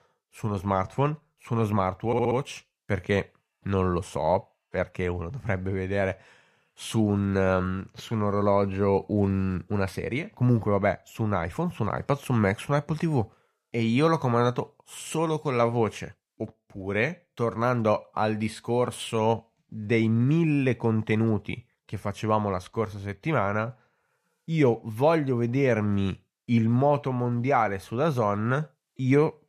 su uno smartphone, su uno smartwatch, perché. Non lo so perché uno dovrebbe vedere su un, um, su un orologio un, una serie. Comunque vabbè, su un iPhone, su un iPad, su un Mac, su un Apple TV. E io l'ho comandato solo con la voce. Oppure, tornando al discorso dei mille contenuti che facevamo la scorsa settimana, io voglio vedermi il moto mondiale su DaSun. Io